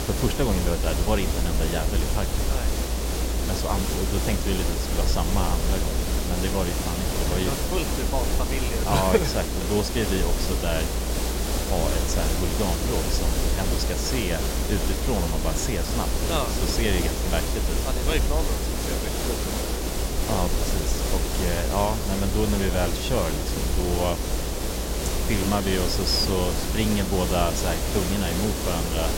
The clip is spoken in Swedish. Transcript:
för första gången vi var där då var det inte en enda jävla i parken Nej Men så and- och då tänkte vi lite att det skulle vara samma andra gången Men det var det ju fan inte Det var ju... Fullt med barnfamiljer Ja exakt, och då ska ju vi också där Ha ett så här hulganbråk som ändå ska se Utifrån om man bara ser snabbt Ja Så ser det ju ganska verkligt ut Ja det var ju planen att det skulle se så äkta ut som möjligt liksom Ja precis, och ja, nej men då när vi väl kör liksom Då Filmar vi och så, så springer båda så här klungorna emot varandra